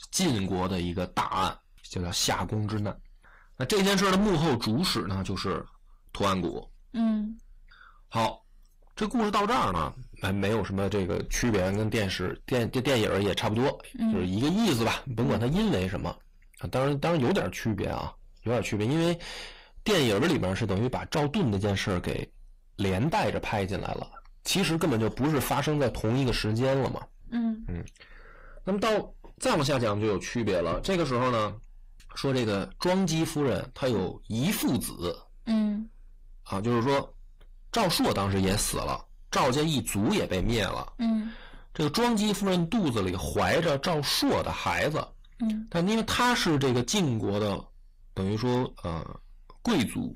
晋国的一个大案，就叫夏宫之难。那这件事的幕后主使呢，就是屠岸贾。嗯，好，这故事到这儿呢，没没有什么这个区别，跟电视、电这电影也差不多，就是一个意思吧、嗯。甭管它因为什么，当然，当然有点区别啊，有点区别，因为电影里边是等于把赵盾那件事给连带着拍进来了，其实根本就不是发生在同一个时间了嘛。嗯嗯。那么到再往下讲就有区别了。这个时候呢，说这个庄姬夫人她有遗腹子，嗯，啊，就是说赵朔当时也死了，赵家一族也被灭了，嗯，这个庄姬夫人肚子里怀着赵朔的孩子，嗯，但因为她是这个晋国的，等于说呃贵族